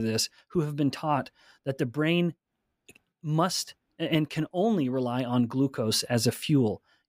this who have been taught that the brain must and can only rely on glucose as a fuel,